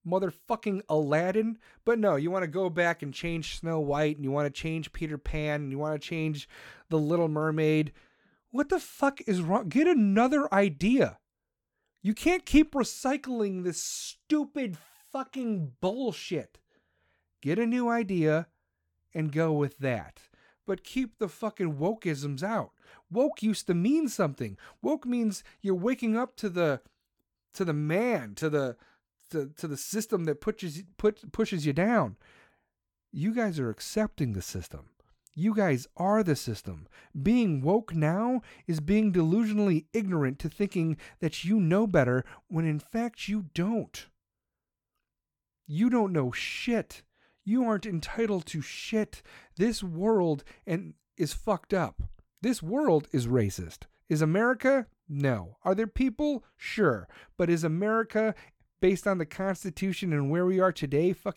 Motherfucking Aladdin? But no, you want to go back and change Snow White and you want to change Peter Pan and you want to change the Little Mermaid. What the fuck is wrong? Get another idea. You can't keep recycling this stupid fucking bullshit. Get a new idea and go with that. But keep the fucking wokeisms out. Woke used to mean something. Woke means you're waking up to the. To the man to the to, to the system that pushes, put pushes you down, you guys are accepting the system. you guys are the system. being woke now is being delusionally ignorant to thinking that you know better when in fact you don't you don't know shit, you aren't entitled to shit. this world and is fucked up. This world is racist is America? No. Are there people? Sure. But is America, based on the Constitution and where we are today,